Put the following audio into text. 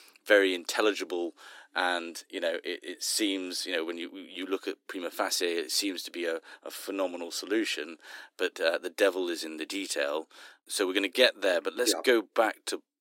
very intelligible and you know it, it seems you know when you you look at prima facie it seems to be a, a phenomenal solution, but uh, the devil is in the detail. So we're going to get there. But let's yeah. go back to